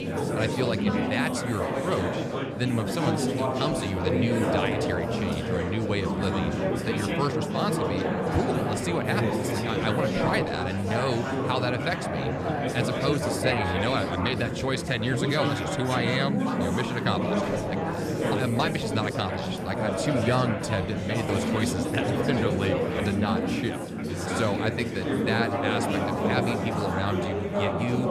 And I feel like if that's your approach, Then, when someone comes to you with a new dietary change or a new way of living, that your first response could be, "Cool, let's see what happens." Like, I want to try that and know how that affects me, as opposed to saying, "You know, I I made that choice ten years ago. That's just who I am. You know, mission accomplished." Like, my mission is not accomplished. Like, I'm too young to have made those choices that definitively and to not shift. So I think that that aspect of having people around you who get you